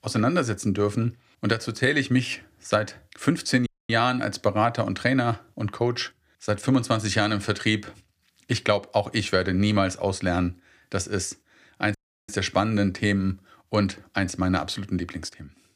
auseinandersetzen dürfen. Und dazu zähle ich mich seit 15 Jahren als Berater und Trainer und Coach, seit 25 Jahren im Vertrieb. Ich glaube, auch ich werde niemals auslernen. Das ist eins der spannenden Themen und eins meiner absoluten Lieblingsthemen.